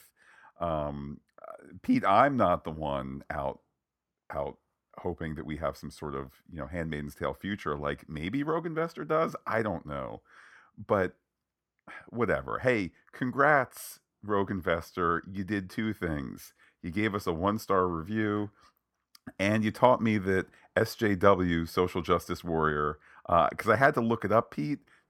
um, Pete, I'm not the one out out hoping that we have some sort of you know handmaidens tale future like maybe Rogue Investor does. I don't know, but whatever. Hey, congrats, Rogue Investor. You did two things. You gave us a one star review, and you taught me that SJW, social justice warrior, because uh, I had to look it up, Pete,